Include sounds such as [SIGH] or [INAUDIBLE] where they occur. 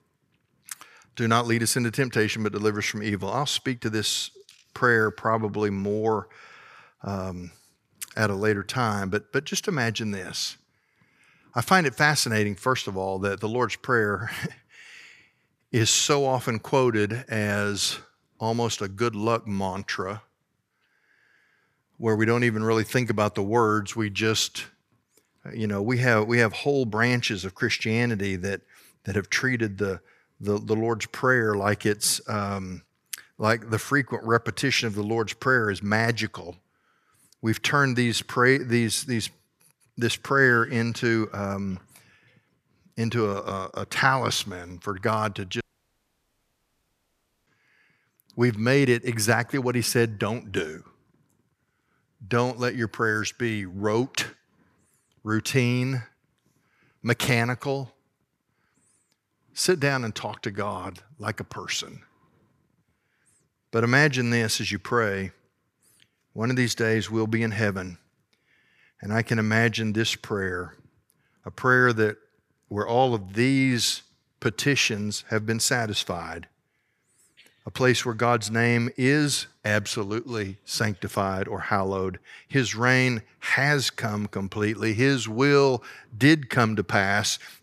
Do not lead us into temptation, but deliver us from evil. I'll speak to this prayer probably more um, at a later time, but, but just imagine this. I find it fascinating, first of all, that the Lord's Prayer [LAUGHS] is so often quoted as almost a good luck mantra, where we don't even really think about the words. We just, you know, we have we have whole branches of Christianity that that have treated the the, the Lord's Prayer like it's um, like the frequent repetition of the Lord's Prayer is magical. We've turned these pray these these. This prayer into, um, into a, a, a talisman for God to just We've made it exactly what He said, don't do. Don't let your prayers be rote, routine, mechanical. Sit down and talk to God like a person. But imagine this as you pray one of these days we'll be in heaven and i can imagine this prayer a prayer that where all of these petitions have been satisfied a place where god's name is absolutely sanctified or hallowed his reign has come completely his will did come to pass